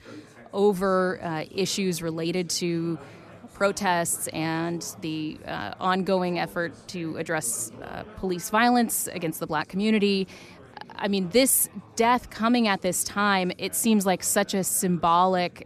over uh, issues related to protests and the uh, ongoing effort to address uh, police violence against the black community, I mean, this death coming at this time, it seems like such a symbolic